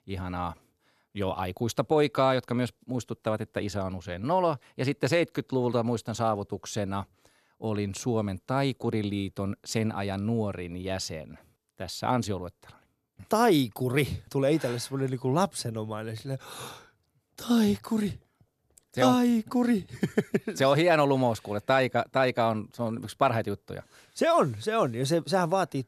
ihanaa Joo, aikuista poikaa, jotka myös muistuttavat, että isä on usein nolo. Ja sitten 70-luvulta muistan saavutuksena olin Suomen Taikuriliiton sen ajan nuorin jäsen. Tässä ansioluetteloni. Taikuri! Tulee itsellesi semmoinen lapsenomainen siellä. taikuri! Se on, Ai, kuri. se on hieno lumous, kuule. Taika, taika on, se on yksi parhaita juttuja. Se on, se on. Ja se, sehän vaatii